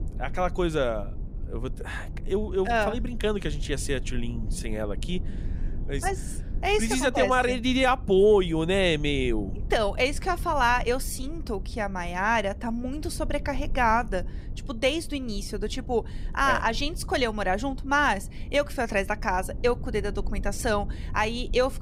aquela coisa. Eu, vou, eu, eu é. falei brincando que a gente ia ser a Tulin sem ela aqui, mas. mas... É Precisa acontece. ter uma rede de apoio, né, meu? Então, é isso que eu ia falar. Eu sinto que a Maiara tá muito sobrecarregada, tipo, desde o início. Do tipo, ah, é. a gente escolheu morar junto, mas eu que fui atrás da casa, eu que cuidei da documentação, aí eu